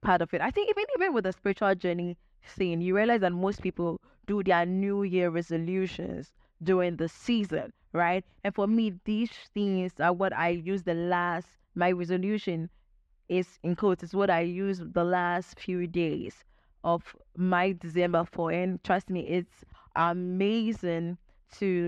part of it. I think even even with the spiritual journey scene, you realise that most people do their new year resolutions during the season, right? And for me these things are what I use the last my resolution is in quotes is what I use the last few days. Of my December 4th, trust me, it's amazing to